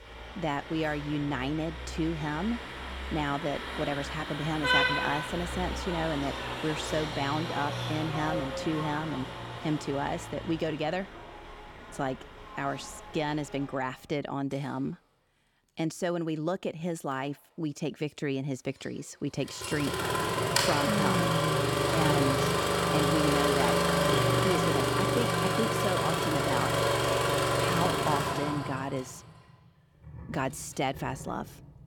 that we are United to him now that whatever's happened to him has happened to us in a sense you know and that we're so bound up in him and to him and him to us that we go together it's like our skin has been grafted onto him and so when we look at his life we take victory in his victories we take strength from uh. him and and we know that he is with us i think i think so often about how often god is god's steadfast love